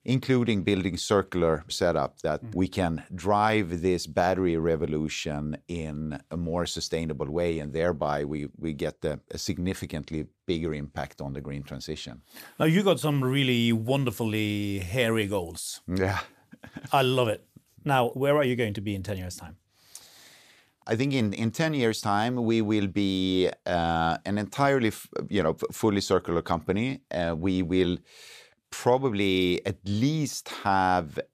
including building circular setup that mm-hmm. we can drive this battery revolution in a more sustainable way and thereby we, we get a, a significantly bigger impact on the green transition. now you got some really wonderfully hairy goals yeah i love it now where are you going to be in ten years time. I think in, in 10 years' time, we will be uh, an entirely, f- you know, f- fully circular company. Uh, we will probably at least have